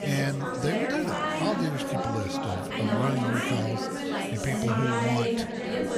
And they will do that. All dealers keep a list of, of running recalls and people who want